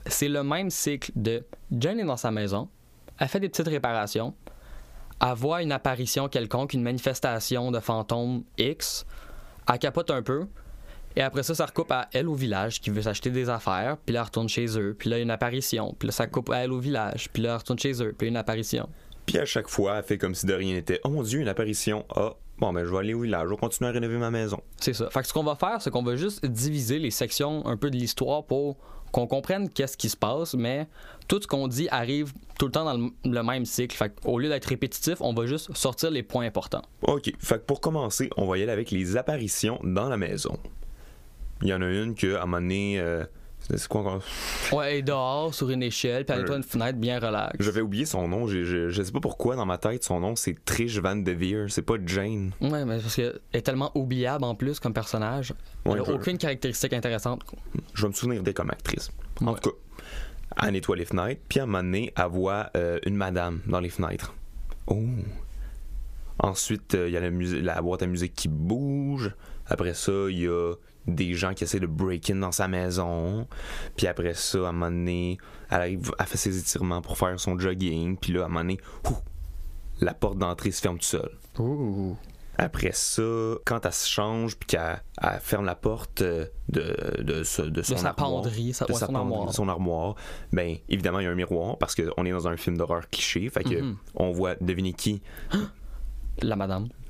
c'est le même cycle de John est dans sa maison, elle fait des petites réparations, elle voit une apparition quelconque, une manifestation de fantôme X, elle capote un peu, et après ça, ça recoupe à elle au village qui veut s'acheter des affaires, puis elle retourne chez eux, puis là une apparition, puis là ça coupe à elle au village, puis là retourne chez eux, puis une apparition. Puis à chaque fois, elle fait comme si de rien n'était. Oh mon Dieu, une apparition. Ah oh, bon, mais ben, je vais aller au village, je vais continuer à rénover ma maison. C'est ça. Fait que ce qu'on va faire, c'est qu'on va juste diviser les sections un peu de l'histoire pour qu'on comprenne qu'est-ce qui se passe, mais tout ce qu'on dit arrive tout le temps dans le même cycle. Au lieu d'être répétitif, on va juste sortir les points importants. Ok, fait que pour commencer, on va y aller avec les apparitions dans la maison. Il y en a une qui a à un moment donné... Elle euh... est ouais, dehors, sur une échelle, puis elle ouais. une fenêtre bien relax. J'avais oublié son nom. Je ne sais pas pourquoi, dans ma tête, son nom, c'est Trish Van Devere. Ce n'est pas Jane. Oui, mais c'est parce qu'elle est tellement oubliable en plus comme personnage. Ouais, elle a je... aucune caractéristique intéressante. Je vais me souvenir d'elle comme actrice. Ouais. En tout cas, elle nettoie les fenêtres. Puis, à un moment donné, elle voit euh, une madame dans les fenêtres. Ooh. Ensuite, il euh, y a le mus... la boîte à musique qui bouge. Après ça, il y a des gens qui essaient de break-in dans sa maison. Puis, après ça, à un moment donné, elle fait ses étirements pour faire son jogging. Puis là, à un moment donné, ouf, la porte d'entrée se ferme tout seul. Ooh. Après ça, quand elle se change, puis qu'elle... Elle ferme la porte de, de, de, ce, de, son de sa, armoire, penderie, sa de ouais, sa son, penderie, armoire. son armoire. Bien évidemment, il y a un miroir parce qu'on est dans un film d'horreur cliché. Fait mm-hmm. on voit, devinez qui La madame.